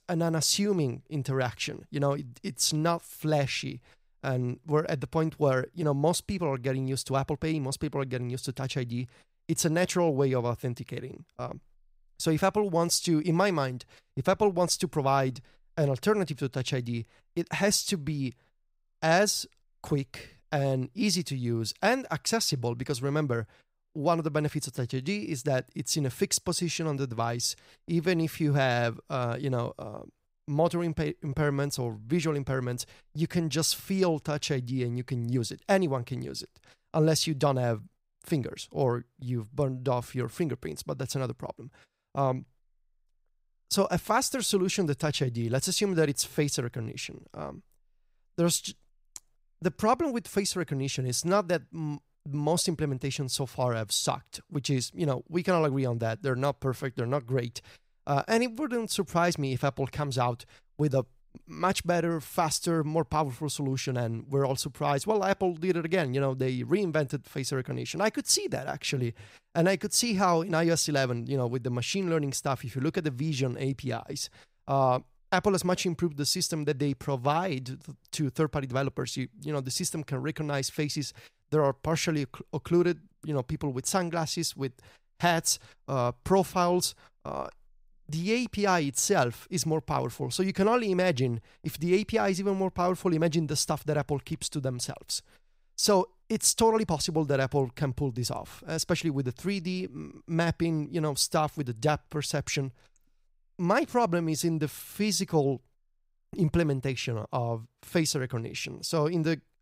an unassuming interaction. You know, it, it's not flashy. And we're at the point where you know most people are getting used to Apple Pay. Most people are getting used to Touch ID. It's a natural way of authenticating. Um, so if Apple wants to, in my mind, if Apple wants to provide an alternative to Touch ID, it has to be as quick and easy to use and accessible. Because remember, one of the benefits of Touch ID is that it's in a fixed position on the device. Even if you have, uh, you know. Uh, motor impa- impairments or visual impairments you can just feel touch id and you can use it anyone can use it unless you don't have fingers or you've burned off your fingerprints but that's another problem um, so a faster solution the to touch id let's assume that it's face recognition um, there's j- the problem with face recognition is not that m- most implementations so far have sucked which is you know we can all agree on that they're not perfect they're not great uh, and it wouldn't surprise me if apple comes out with a much better, faster, more powerful solution, and we're all surprised. well, apple did it again. you know, they reinvented face recognition. i could see that, actually. and i could see how in ios 11, you know, with the machine learning stuff, if you look at the vision apis, uh, apple has much improved the system that they provide to third-party developers. you, you know, the system can recognize faces that are partially occ- occluded, you know, people with sunglasses, with hats, uh, profiles. Uh, the api itself is more powerful so you can only imagine if the api is even more powerful imagine the stuff that apple keeps to themselves so it's totally possible that apple can pull this off especially with the 3d m- mapping you know stuff with the depth perception my problem is in the physical implementation of face recognition so in the